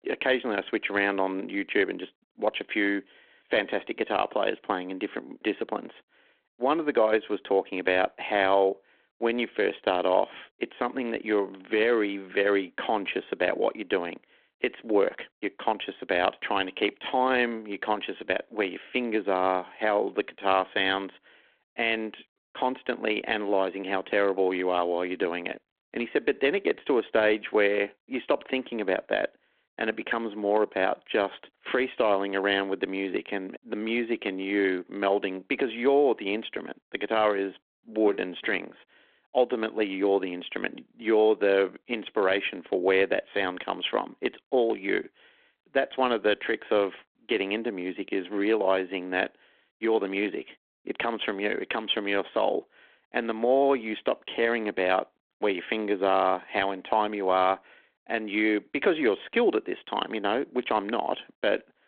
Occasionally I switch around on YouTube and just watch a few. Fantastic guitar players playing in different disciplines. One of the guys was talking about how when you first start off, it's something that you're very, very conscious about what you're doing. It's work. You're conscious about trying to keep time, you're conscious about where your fingers are, how the guitar sounds, and constantly analyzing how terrible you are while you're doing it. And he said, but then it gets to a stage where you stop thinking about that and it becomes more about just freestyling around with the music and the music and you melding because you're the instrument the guitar is wood and strings ultimately you're the instrument you're the inspiration for where that sound comes from it's all you that's one of the tricks of getting into music is realizing that you're the music it comes from you it comes from your soul and the more you stop caring about where your fingers are how in time you are and you, because you're skilled at this time, you know, which I'm not, but